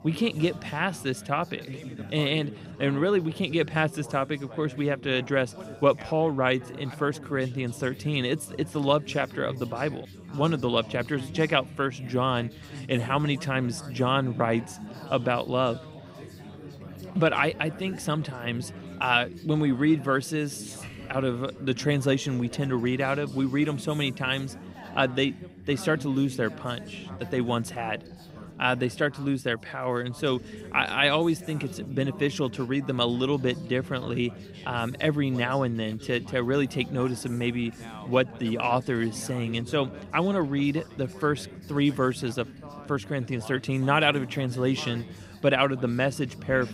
we can't get past this topic, and and really we can't get past this topic. Of course, we have to address what Paul writes in First Corinthians thirteen. It's it's the love chapter of the Bible, one of the love chapters. Check out First John and how many times John writes about love. But I, I think sometimes uh, when we read verses out of the translation we tend to read out of, we read them so many times, uh, they they start to lose their punch that they once had. Uh, they start to lose their power, and so I, I always think it's beneficial to read them a little bit differently um, every now and then to to really take notice of maybe what the author is saying. And so I want to read the first three verses of 1 Corinthians thirteen, not out of a translation, but out of the message